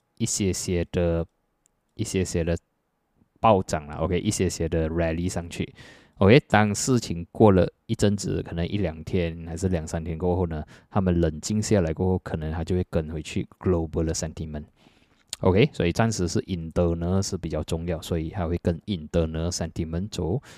一些些的、一些些的暴涨了。O.K. 一些些的 rally 上去。OK，当事情过了一阵子，可能一两天还是两三天过后呢，他们冷静下来过后，可能他就会跟回去 global 的 sentiment。OK，所以暂时是 internal 是比较重要，所以他会跟 internal sentiment 走